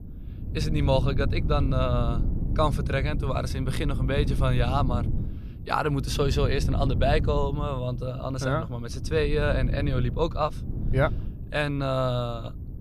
Is het niet mogelijk dat ik dan uh, kan vertrekken? En toen waren ze in het begin nog een beetje van: Ja, maar ja, er moet er sowieso eerst een ander bij komen. Want uh, anders ja. zijn we nog maar met z'n tweeën. En En liep ook af. Ja. En